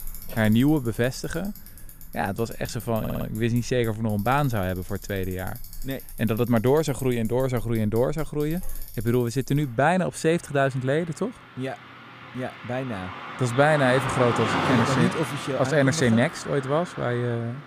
hernieuwen, bevestigen. Ja, het was echt zo van, ik wist niet zeker of we nog een baan zouden hebben voor het tweede jaar. Nee. En dat het maar door zou groeien en door zou groeien en door zou groeien. Ik bedoel, we zitten nu bijna op 70.000 leden, toch? Ja, ja bijna. Dat is bijna even groot als je NRC nog niet officieel. Als NRC Next ooit was, waar je